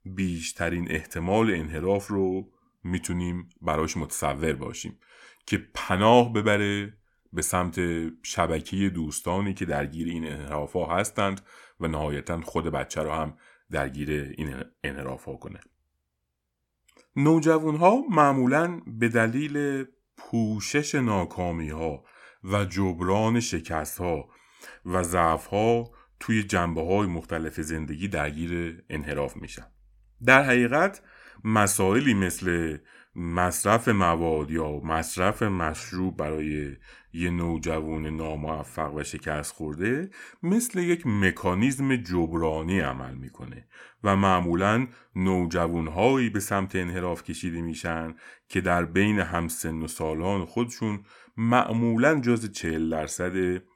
بیشترین احتمال انحراف رو میتونیم براش متصور باشیم که پناه ببره به سمت شبکی دوستانی که درگیر این انحراف ها هستند و نهایتا خود بچه رو هم درگیر این انحراف ها کنه نوجوان ها معمولا به دلیل پوشش ناکامی ها و جبران شکست ها و ضعف ها توی جنبه های مختلف زندگی درگیر انحراف میشن در حقیقت مسائلی مثل مصرف مواد یا مصرف مشروب برای یه نوجوان ناموفق و شکست خورده مثل یک مکانیزم جبرانی عمل میکنه و معمولا نوجوانهایی به سمت انحراف کشیده میشن که در بین همسن و سالان خودشون معمولا جز 40 درصد